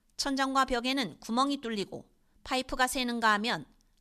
천장과 벽에는 구멍이 뚫리고 파이프가 새는가 하면